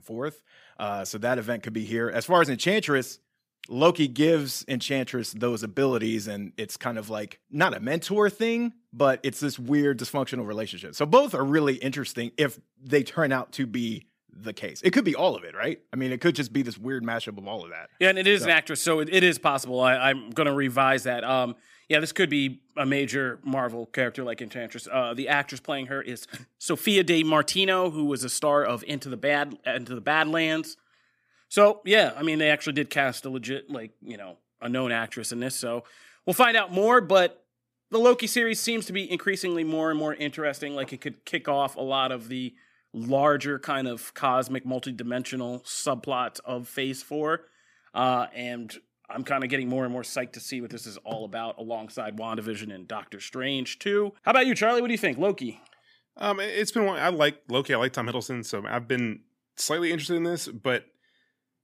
forth. Uh so that event could be here. As far as Enchantress Loki gives Enchantress those abilities, and it's kind of like not a mentor thing, but it's this weird dysfunctional relationship. So both are really interesting if they turn out to be the case. It could be all of it, right? I mean, it could just be this weird mashup of all of that. Yeah, and it is so. an actress, so it, it is possible. I, I'm going to revise that. Um, yeah, this could be a major Marvel character like Enchantress. Uh, the actress playing her is Sophia De Martino, who was a star of Into the Bad Into the Badlands. So, yeah, I mean, they actually did cast a legit, like, you know, a known actress in this. So we'll find out more. But the Loki series seems to be increasingly more and more interesting. Like, it could kick off a lot of the larger kind of cosmic, multidimensional subplots of Phase 4. Uh, and I'm kind of getting more and more psyched to see what this is all about alongside WandaVision and Doctor Strange, too. How about you, Charlie? What do you think, Loki? Um, it's been I like Loki. I like Tom Hiddleston. So I've been slightly interested in this, but.